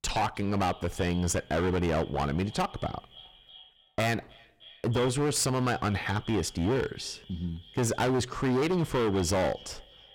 Talking about the things that everybody else wanted me to talk about. And those were some of my unhappiest years because mm-hmm. I was creating for a result